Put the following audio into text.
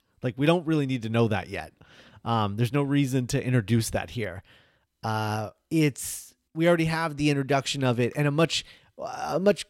Like, we don't really need to know that yet. Um, there's no reason to introduce that here. Uh, it's we already have the introduction of it, and a much. A much